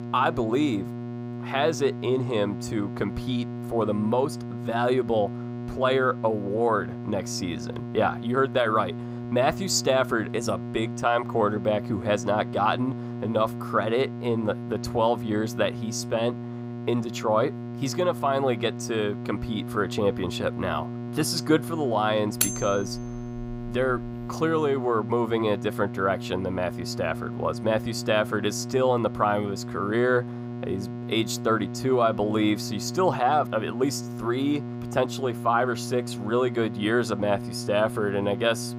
I believe, has it in him to compete for the most valuable player award next season. Yeah, you heard that right. Matthew Stafford is a big time quarterback who has not gotten enough credit in the, the twelve years that he spent in Detroit, he's going to finally get to compete for a championship now. This is good for the Lions because they're clearly were moving in a different direction than Matthew Stafford was. Matthew Stafford is still in the prime of his career. He's age thirty two, I believe, so you still have at least three, potentially five or six, really good years of Matthew Stafford. And I guess